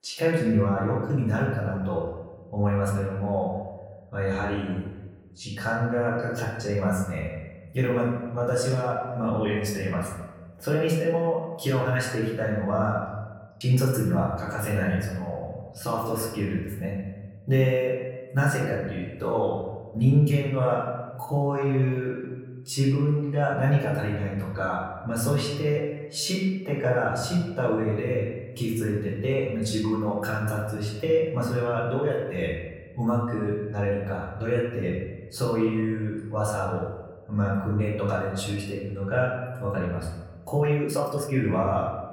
近いうちには良くになるかなと思いますけれども、まあ、やはり時間がかかっちゃいますね。けど、まあ、私はま応援しています。それにしても、気合を話していきたいのは、診察には欠かせない、そのソフトスキルですね。で、なぜかというと、人間はこういう。自分が何か足りないとか、まあ、そして知ってから知った上で気づいてて、まあ、自分を観察して、まあ、それはどうやって上手くなれるか、どうやってそういう技を、まあ、訓練とか練習していくのが分かります。こういうソフトスキルは